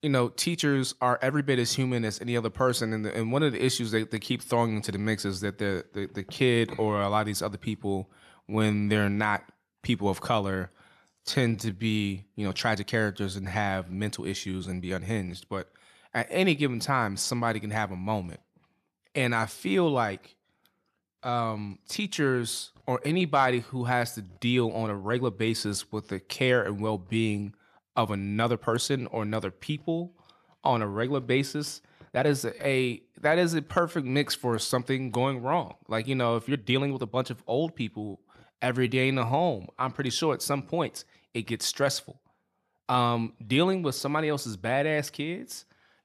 You know, teachers are every bit as human as any other person, and, the, and one of the issues they, they keep throwing into the mix is that the, the the kid or a lot of these other people, when they're not people of color, tend to be you know tragic characters and have mental issues and be unhinged. But at any given time, somebody can have a moment, and I feel like um, teachers or anybody who has to deal on a regular basis with the care and well-being. Of another person or another people on a regular basis, that is a that is a perfect mix for something going wrong. Like you know, if you're dealing with a bunch of old people every day in the home, I'm pretty sure at some points it gets stressful. Um, dealing with somebody else's badass kids